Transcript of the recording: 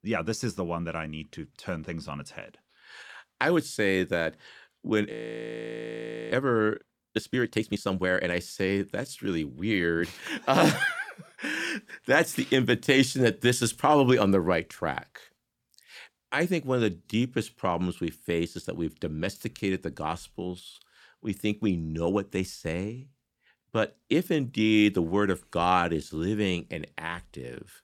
yeah, this is the one that I need to turn things on its head? I would say that whenever the Spirit takes me somewhere and I say, that's really weird. Uh, That's the invitation that this is probably on the right track. I think one of the deepest problems we face is that we've domesticated the Gospels. We think we know what they say. But if indeed the Word of God is living and active,